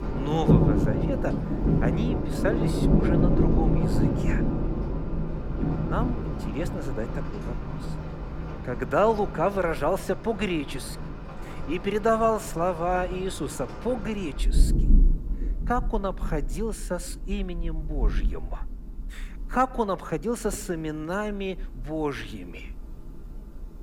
Нового Завета, они писались уже на другом языке. И вот нам интересно задать такой вопрос. Когда Лука выражался по-гречески и передавал слова Иисуса по-гречески, как он обходился с именем Божьим? Как он обходился с именами Божьими?